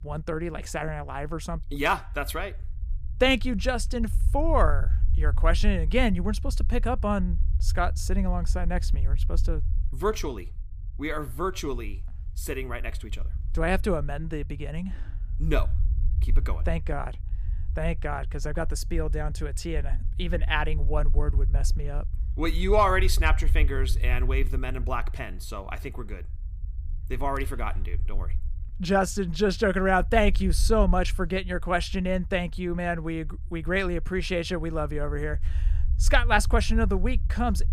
one thirty, like Saturday Night Live or something. Yeah, that's right. Thank you, Justin, for. Your question. And again, you weren't supposed to pick up on Scott sitting alongside next to me. You weren't supposed to. Virtually. We are virtually sitting right next to each other. Do I have to amend the beginning? No. Keep it going. Thank God. Thank God, because I've got the spiel down to a T and even adding one word would mess me up. Well, you already snapped your fingers and waved the men in black pen, so I think we're good. They've already forgotten, dude. Don't worry. Justin, just joking around. Thank you so much for getting your question in. Thank you, man. We we greatly appreciate you. We love you over here. Scott, last question of the week comes